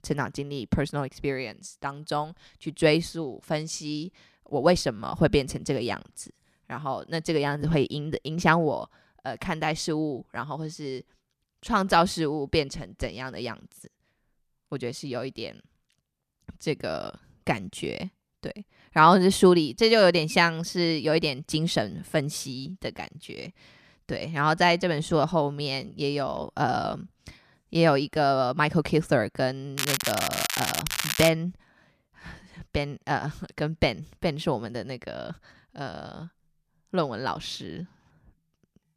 成长经历 （personal experience） 当中去追溯、分析我为什么会变成这个样子。然后，那这个样子会影影响我呃看待事物，然后或是创造事物变成怎样的样子？我觉得是有一点这个感觉。对，然后是梳理，这就有点像是有一点精神分析的感觉。对，然后在这本书的后面也有呃，也有一个 Michael k e s s e r 跟那个呃 Ben，Ben ben, 呃跟 Ben，Ben ben 是我们的那个呃论文老师